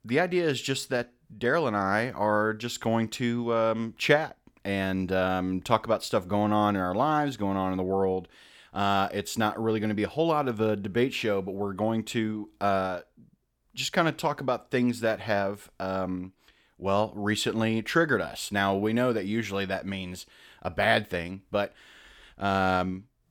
The idea is just that Daryl and I are just going to um, chat and um, talk about stuff going on in our lives, going on in the world. Uh, it's not really going to be a whole lot of a debate show, but we're going to uh, just kind of talk about things that have. Um, well recently triggered us now we know that usually that means a bad thing but